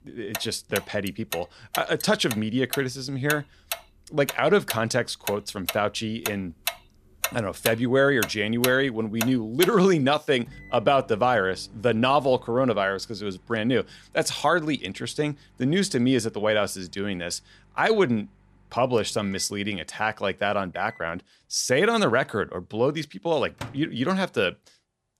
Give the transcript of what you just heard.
it's just they're petty people a, a touch of media criticism here like out of context quotes from fauci in I don't know February or January when we knew literally nothing about the virus, the novel coronavirus because it was brand new. That's hardly interesting. The news to me is that the White House is doing this. I wouldn't publish some misleading attack like that on background. Say it on the record or blow these people out. like you. You don't have to